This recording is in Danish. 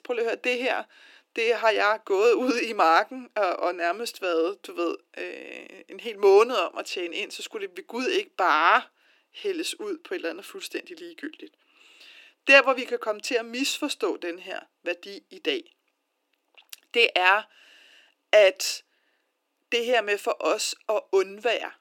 på at høre, det her, det har jeg gået ud i marken, og, og nærmest været, du ved, øh, en hel måned om at tjene ind, så skulle det ved Gud ikke bare hældes ud på et eller andet fuldstændig ligegyldigt. Der, hvor vi kan komme til at misforstå den her værdi i dag, det er, at det her med for os at undvære